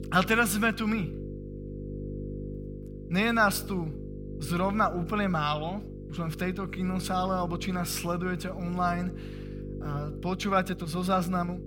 ale teraz sme tu my. Nie je nás tu zrovna úplne málo, už len v tejto kinosále, alebo či nás sledujete online, počúvate to zo záznamu.